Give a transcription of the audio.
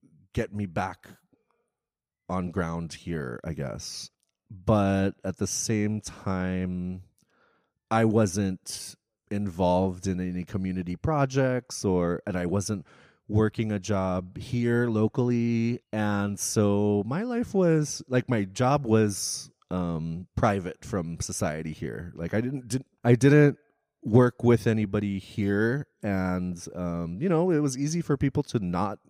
get me back on ground here i guess but at the same time i wasn't involved in any community projects or and i wasn't working a job here locally and so my life was like my job was um private from society here like i didn't, didn't i didn't Work with anybody here, and um, you know, it was easy for people to not